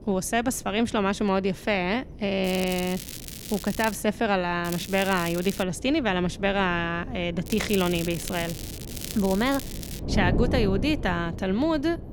הוא עושה בספרים שלו משהו מאוד יפה, אה, הוא כתב ספר על המשבר היהודי-פלסטיני ועל המשבר הדתי-חילוני בישראל. והוא אומר שההגות היהודית, התלמוד,